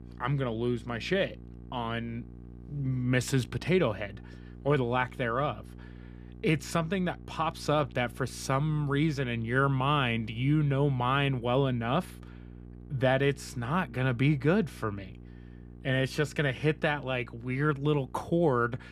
i'm gonna lose my shit on mrs potato head or the lack thereof it's something that pops up that for some reason in your mind you know mine well enough that it's not gonna be good for me and it's just gonna hit that like weird little chord